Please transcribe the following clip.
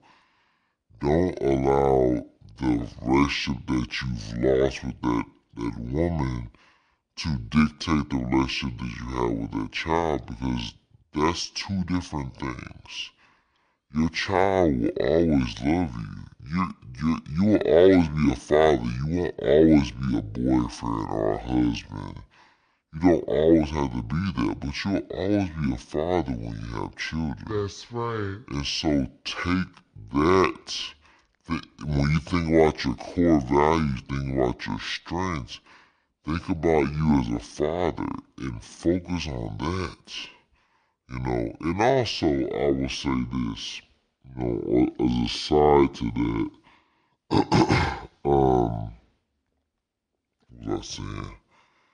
Don't allow the relationship that you've lost with that that woman to dictate the relationship that you have with that child because that's two different things. Your child will always love you. You you will always be a father. You won't always be a boyfriend or a husband. You don't always have to be that, but you'll always be a father when you have children. That's right. And so take that th- when you think about your core values, think about your strengths, think about you as a father, and focus on that. You know. And also, I will say this. You know, as a side to that. um, what was I saying?